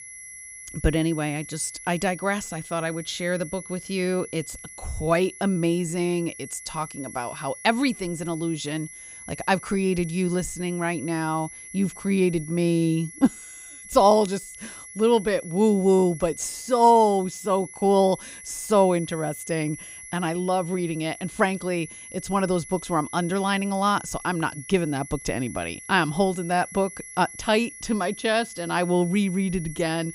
but anyway, I just, I digress. I thought I would share the book with you. It's quite amazing. It's talking about how everything's an illusion. Like I've created you listening right now, you've created me. It's all just a little bit woo woo, but so, so cool, so interesting. And I love reading it. And frankly, it's one of those books where I'm underlining a lot. So I'm not giving that book to anybody. I am holding that book uh, tight to my chest and I will reread it again.